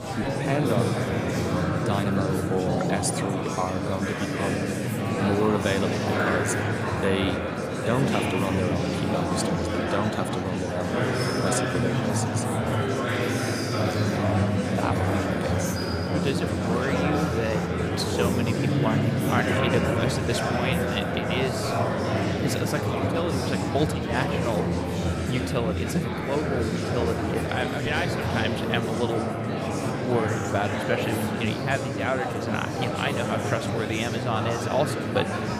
who depend on dynamo or s3 are going to become more available because they don't have to run their own key value stores they don't have to run their own mysql databases or things like that that would be my guess does it worry you that so many people aren't aren't aws at this point and it it is uh, it's, it's like a utility it was like a multinational utility it's like a global utility it, i i mean i sometimes am a little worried about it especially when you know you have these outages and i you know i know how trustworthy amazon is also but